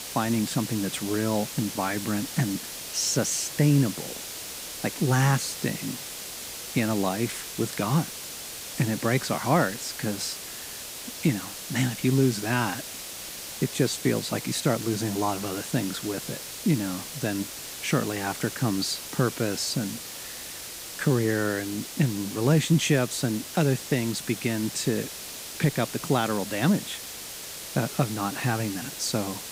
finding something that's real and vibrant and sustainable, like lasting in a life with God. And it breaks our hearts because, you know, man, if you lose that, it just feels like you start losing a lot of other things with it. You know, then shortly after comes purpose and career and, and relationships and other things begin to pick up the collateral damage uh, of not having that. So,